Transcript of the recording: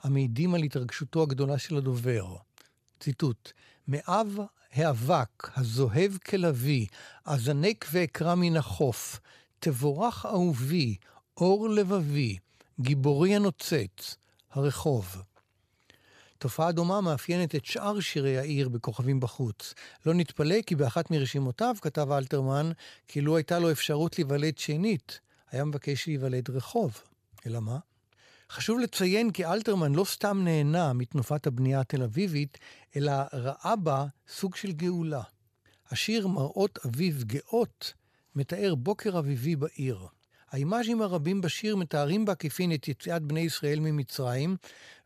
המעידים על התרגשותו הגדולה של הדובר. ציטוט, מאב האבק, הזוהב כלבי, הזנק ואקרא מן החוף, תבורך אהובי, אור לבבי, גיבורי הנוצץ, הרחוב. תופעה דומה מאפיינת את שאר שירי העיר בכוכבים בחוץ. לא נתפלא כי באחת מרשימותיו, כתב אלתרמן, כאילו הייתה לו אפשרות להיוולד שנית, היה מבקש להיוולד רחוב. אלא מה? חשוב לציין כי אלתרמן לא סתם נהנה מתנופת הבנייה התל אביבית, אלא ראה בה סוג של גאולה. השיר מראות אביב גאות מתאר בוקר אביבי בעיר. האימאז'ים הרבים בשיר מתארים בעקיפין את יציאת בני ישראל ממצרים,